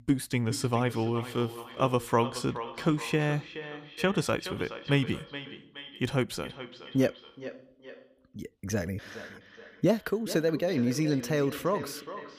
boosting the survival of, of other frogs that co share shelter sites with it. Maybe. You'd hope so. Yep. Yeah, exactly. Yeah, cool. So there we go. New Zealand tailed frogs.